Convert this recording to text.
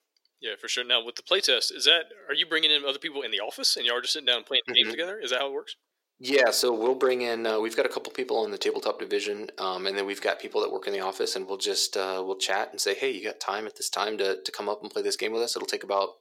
Yeah, for sure. Now, with the playtest, is that are you bringing in other people in the office, and you are just sitting down and playing the mm-hmm. game together? Is that how it works? Yeah. So we'll bring in. Uh, we've got a couple people on the tabletop division, um, and then we've got people that work in the office, and we'll just uh, we'll chat and say, Hey, you got time at this time to to come up and play this game with us? It'll take about